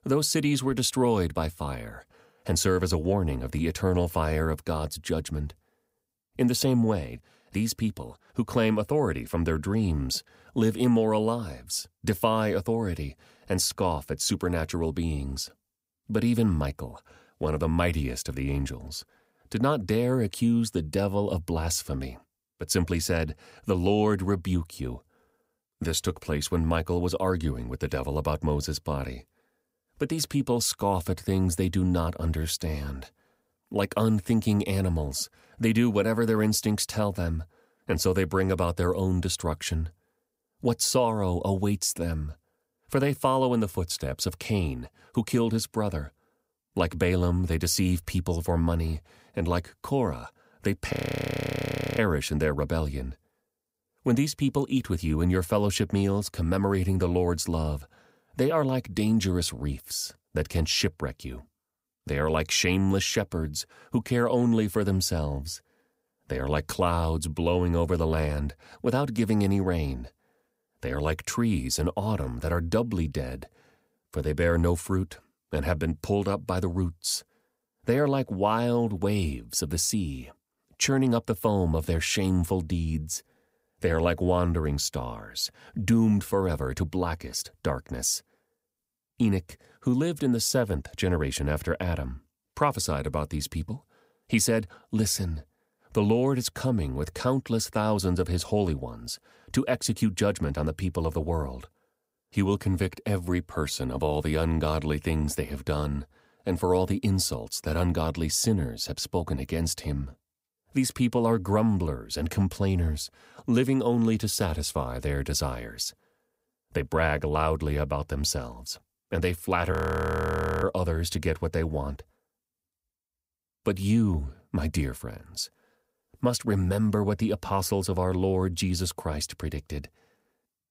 Those cities were destroyed by fire and serve as a warning of the eternal fire of God's judgment. In the same way, these people, who claim authority from their dreams, live immoral lives, defy authority, and scoff at supernatural beings. But even Michael, one of the mightiest of the angels, did not dare accuse the devil of blasphemy, but simply said, The Lord rebuke you. This took place when Michael was arguing with the devil about Moses' body. But these people scoff at things they do not understand. Like unthinking animals, they do whatever their instincts tell them, and so they bring about their own destruction. What sorrow awaits them! For they follow in the footsteps of Cain, who killed his brother. Like Balaam, they deceive people for money, and like Korah, they perish in their rebellion. When these people eat with you in your fellowship meals, commemorating the Lord's love, they are like dangerous reefs that can shipwreck you. They are like shameless shepherds who care only for themselves. They are like clouds blowing over the land without giving any rain. They are like trees in autumn that are doubly dead, for they bear no fruit and have been pulled up by the roots. They are like wild waves of the sea, churning up the foam of their shameful deeds. They are like wandering stars, doomed forever to blackest darkness. Enoch, who lived in the seventh generation after Adam, prophesied about these people. He said, Listen, the Lord is coming with countless thousands of His holy ones to execute judgment on the people of the world. He will convict every person of all the ungodly things they have done. And for all the insults that ungodly sinners have spoken against him. These people are grumblers and complainers, living only to satisfy their desires. They brag loudly about themselves, and they flatter others to get what they want. But you, my dear friends, must remember what the apostles of our Lord Jesus Christ predicted.